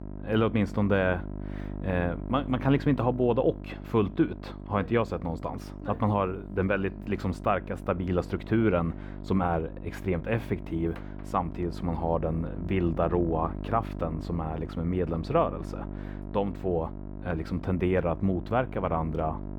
eller åtminstone det Eh, man, man kan liksom inte ha båda och fullt ut, har inte jag sett någonstans. Nej. Att man har den väldigt liksom, starka, stabila strukturen som är extremt effektiv, samtidigt som man har den vilda, råa kraften som är liksom, en medlemsrörelse. De två eh, liksom, tenderar att motverka varandra